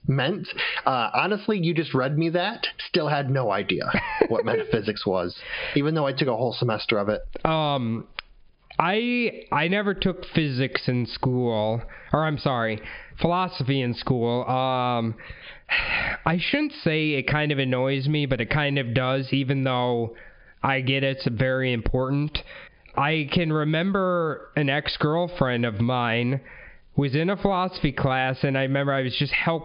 meant uh, honestly you just read me that still had no idea what metaphysics was even though i took a whole semester of it um i i never took physics in school or i'm sorry philosophy in school um, i shouldn't say it kind of annoys me but it kind of does even though i get it's very important i can remember an ex-girlfriend of mine was in a philosophy class and i remember i was just